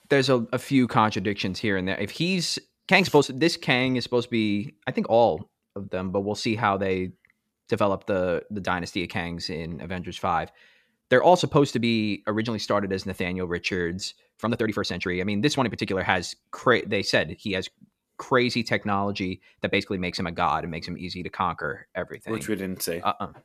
there's a, a few contradictions here and there. If he's... Kang's supposed to, This Kang is supposed to be, I think, all... Of them, but we'll see how they develop the the dynasty of Kangs in Avengers Five. They're all supposed to be originally started as Nathaniel Richards from the 31st century. I mean, this one in particular has cra- they said he has crazy technology that basically makes him a god and makes him easy to conquer everything. Which we didn't say. Uh-uh.